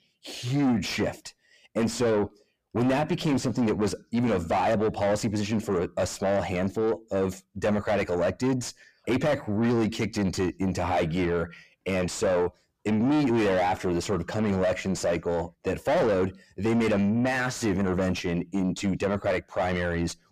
huge shift. And so, when that became something that was even a viable policy position for a, a small handful of Democratic electeds, APAC really kicked into, into high gear. And so, immediately thereafter, the sort of coming election cycle that followed, they made a massive intervention into Democratic primaries,